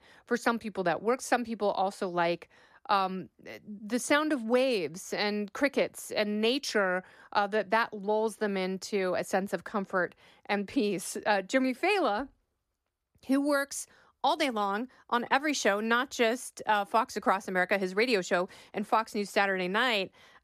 for some people that work. Some people also like. Um, the sound of waves and crickets and nature, uh, that that lulls them into a sense of comfort and peace. Uh, Jimmy Fallon, who works all day long on every show, not just uh, Fox Across America, his radio show and Fox News Saturday Night,